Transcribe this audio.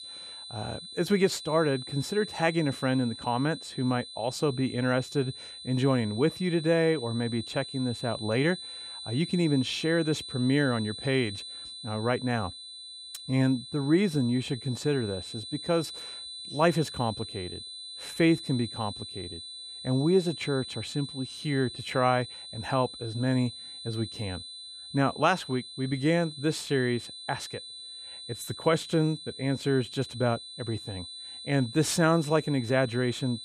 Uh, as we get started, consider tagging a friend in the comments who might also be interested in joining with you today, or maybe checking this out later. Uh, you can even share this premiere on your page uh, right now. And the reason you should consider this is because life is complicated. Faith can be complicated. And we as a church are simply here to try and help as many as we can. Now, last week we began this series, Ask It. It's the question that answers just about everything. And this sounds like an exaggeration,